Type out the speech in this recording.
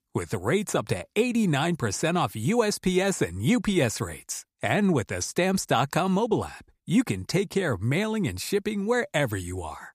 With rates up to 89% off USPS and UPS rates. And with the Stamps.com mobile app, you can take care of mailing and shipping wherever you are.